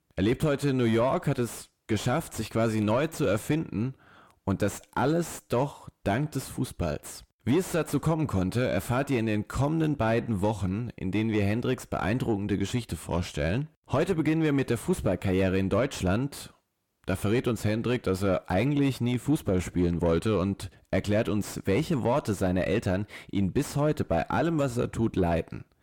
Er lebt heute in New York, hat es geschafft, sich quasi neu zu erfinden und das alles doch dank des Fußballs. Wie es dazu kommen konnte, erfahrt ihr in den kommenden beiden Wochen, in denen wir Hendriks beeindruckende Geschichte vorstellen. Heute beginnen wir mit der Fußballkarriere in Deutschland. Da verrät uns Hendrik, dass er eigentlich nie Fußball spielen wollte und erklärt uns, welche Worte seiner Eltern ihn bis heute bei allem, was er tut, leiten.